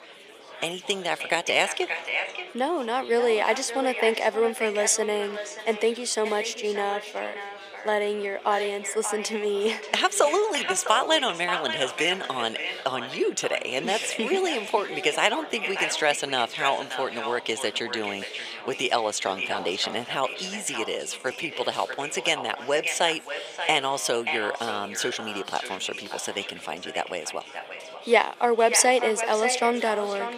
anything that i forgot to ask you no not really i just want to thank everyone for listening and thank you so much gina for letting your audience listen to me absolutely the spotlight on maryland has been on on you today. And that's really important because I don't think we can stress enough how important the work is that you're doing with the Ella Strong Foundation and how easy it is for people to help. Once again, that website and also your um, social media platforms for people so they can find you that way as well. Yeah, our website is ellastrong.org.